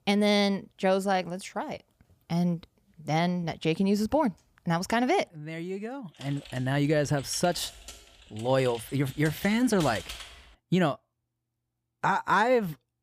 and then Joe's like let's try it and then Jake and News was born and that was kind of it there you go and and now you guys have such loyal your, your fans are like you know I, I've